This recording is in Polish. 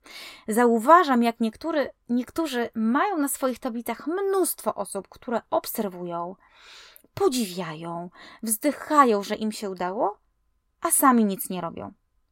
Zauważam jak niektóry, niektórzy mają na swoich tablicach mnóstwo osób, które obserwują, podziwiają, wzdychają, że im się udało, a sami nic nie robią.